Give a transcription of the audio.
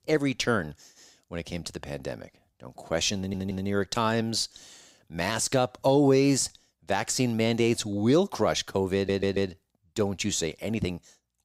every turn when it came to the pandemic. Don't question the New York Times. Mask up always. Vaccine mandates will crush COVID. Don't you say anything